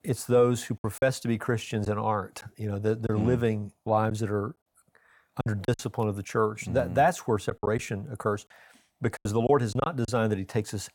it's those who profess to be christians and aren't you know that they're, they're mm-hmm. living lives that are under discipline of the church mm-hmm. that, that's where separation occurs because the lord has not designed that he takes us